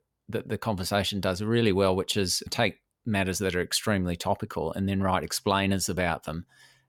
that the conversation does really well which is take matters that are extremely topical and then write explainers about them.